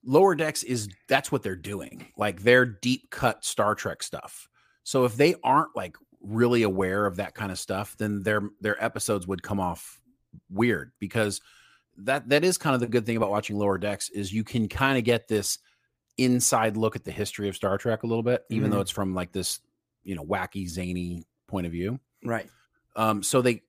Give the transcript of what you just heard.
Lower Decks is that's what they're doing. Like, they're deep cut Star Trek stuff. So if they aren't like, really aware of that kind of stuff then their their episodes would come off weird because that that is kind of the good thing about watching lower decks is you can kind of get this inside look at the history of star trek a little bit even mm-hmm. though it's from like this you know wacky zany point of view right um, so they